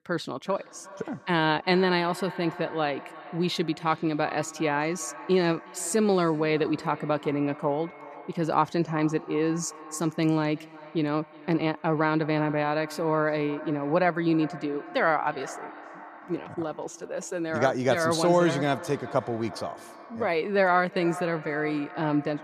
personal choice. Sure. Uh And then I also think that like we should be talking about STIs in a similar way that we talk about getting a cold, because oftentimes it is something like you know. An, a round of antibiotics, or a you know whatever you need to do. There are obviously you know yeah. levels to this, and there you got, are you got there some are sores. You're gonna have to take a couple of weeks off, yeah. right? There are things that are very um, de-